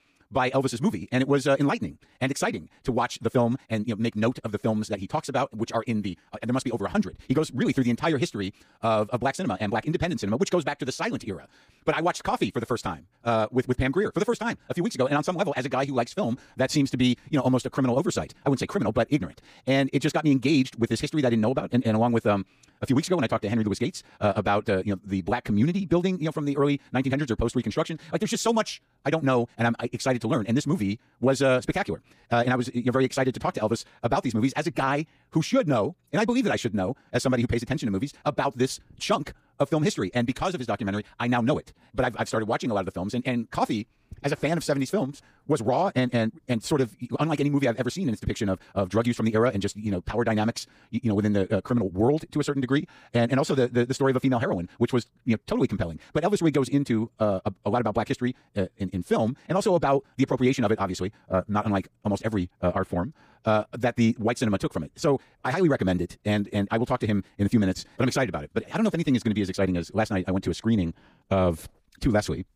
by Elvis's movie, and it was uh, enlightening. And exciting to watch the film, and you know, make note of the films that he talks about, which are in the. Uh, and there must be over a hundred. He goes really through the entire history of of black cinema and black independent cinema, which goes back to the silent era. But I watched Coffee for the first time. Uh, with with Pam Greer for the first time a few weeks ago, and on some level, as a guy who likes film, that seems to be you know almost a criminal oversight. I wouldn't say criminal, but ignorant, and it just got me engaged with this history that I didn't know about. And and along with um, a few weeks ago when I talked to Henry Louis Gates uh, about uh, you know the black community building, you know from the early 1900s or post Reconstruction, like there's just so much. I don't know, and I'm excited to learn. And this movie was uh, spectacular. Uh, and I was you know, very excited to talk to Elvis about these movies as a guy who should know, and I believe that I should know, as somebody who pays attention to movies, about this chunk of film history. And because of his documentary, I now know it. But I've, I've started watching a lot of the films, and, and Coffee, as a fan of 70s films, was raw and and and sort of unlike any movie I've ever seen in its depiction of of drug use from the era and just you know power dynamics you know within the uh, criminal world to a certain degree and and also the, the the story of a female heroine which was you know totally compelling but Elvis really goes into uh, a a lot about black history uh, in in film and also about the appropriation of it obviously uh, not unlike almost every uh, art form uh, that the white cinema took from it. so i highly recommend it. and and i will talk to him in a few minutes. but i'm excited about it. but i don't know if anything is going to be as exciting as last night i went to a screening of two leslie.